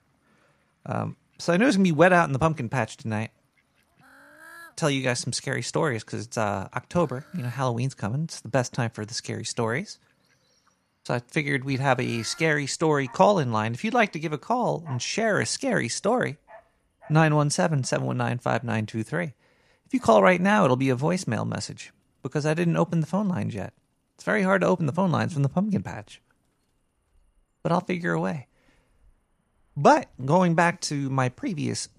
Um, so I knew it's going to be wet out in the pumpkin patch tonight tell you guys some scary stories because it's uh, october you know halloween's coming it's the best time for the scary stories so i figured we'd have a scary story call in line if you'd like to give a call and share a scary story nine one seven seven one nine five nine two three if you call right now it'll be a voicemail message because i didn't open the phone lines yet it's very hard to open the phone lines from the pumpkin patch but i'll figure a way but going back to my previous